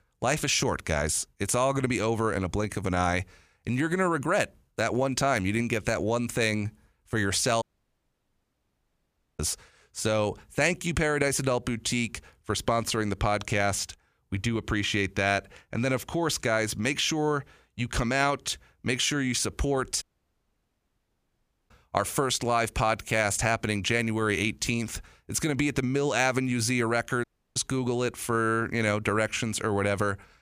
Life is short, guys. It's all going to be over in a blink of an eye. And you're going to regret that one time you didn't get that one thing for yourself is. So, thank you Paradise Adult Boutique for sponsoring the podcast. We do appreciate that. And then of course, guys, make sure you come out, make sure you support Our first live podcast happening January 18th. It's going to be at the Mill Avenue Zia Records. Just Google it for, you know, directions or whatever.